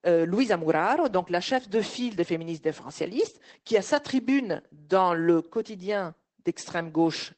Louisa Muraro, donc la chef de file des féministes différencialistes, qui a sa tribune dans le quotidien d'extrême-gauche